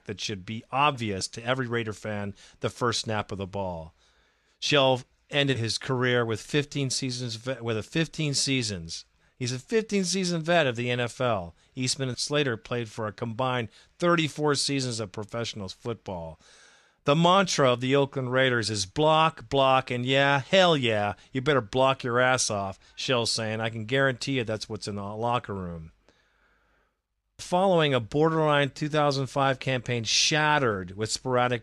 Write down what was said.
that should be obvious to every Raider fan the first snap of the ball. Shell ended his career with fifteen seasons with a fifteen seasons. He's a 15 season vet of the NFL. Eastman and Slater played for a combined 34 seasons of professional football. The mantra of the Oakland Raiders is block, block, and yeah, hell yeah, you better block your ass off, Shell's saying. I can guarantee you that's what's in the locker room. Following a borderline 2005 campaign shattered with sporadic